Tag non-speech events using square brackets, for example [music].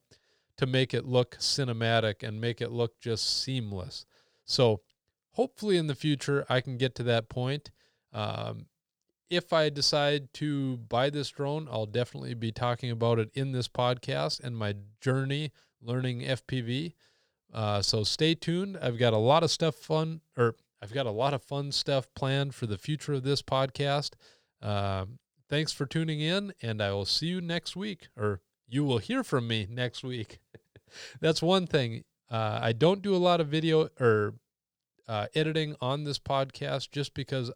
to make it look cinematic and make it look just seamless. So, hopefully, in the future, I can get to that point. Um, if I decide to buy this drone, I'll definitely be talking about it in this podcast and my journey learning FPV. Uh, so, stay tuned. I've got a lot of stuff fun or. I've got a lot of fun stuff planned for the future of this podcast. Uh, thanks for tuning in, and I will see you next week, or you will hear from me next week. [laughs] That's one thing. Uh, I don't do a lot of video or uh, editing on this podcast just because